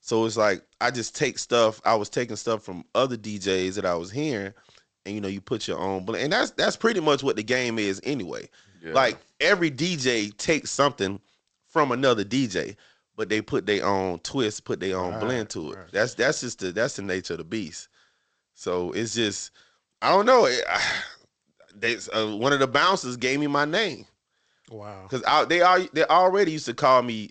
so it's like I just take stuff. I was taking stuff from other DJs that I was hearing, and you know you put your own blend, and that's that's pretty much what the game is anyway. Yeah. Like every DJ takes something from another DJ, but they put their own twist, put their own right, blend to it. Right. That's that's just the that's the nature of the beast. So it's just I don't know. It, I, they, uh, one of the bouncers gave me my name. Wow, because they are, they already used to call me